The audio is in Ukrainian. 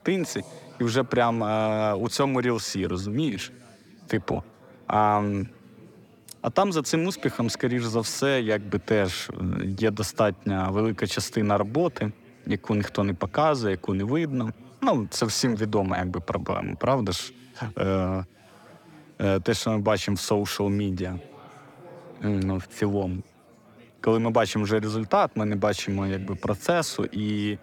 і вже прям у цьому рілсі, розумієш? Типу, а, а там за цим успіхом, скоріш за все, якби теж є достатня велика частина роботи, яку ніхто не показує, яку не видно. Ну, це всім відома якби, проблема, правда? ж? Е, е, те, що ми бачимо в медіа ну, В цілому, коли ми бачимо вже результат, ми не бачимо якби, процесу. І